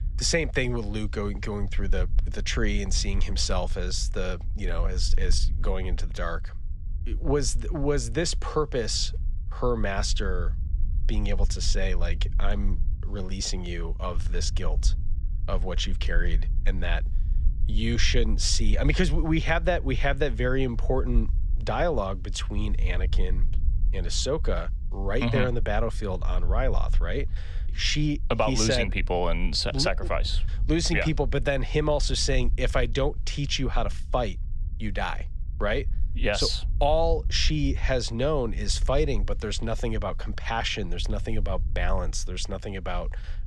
The same thing with Luke going going through the the tree and seeing himself as the you know as as going into the dark. Was was this purpose her master being able to say, like, I'm releasing you of this guilt of what you've carried and that you shouldn't see I mean, because we have that we have that very important dialogue between Anakin and Ahsoka. Right mm-hmm. there in the battlefield on Ryloth, right? She about losing said, people and sa- sacrifice, lo- losing yeah. people. But then him also saying, "If I don't teach you how to fight, you die." Right? Yes. So all she has known is fighting, but there's nothing about compassion. There's nothing about balance. There's nothing about,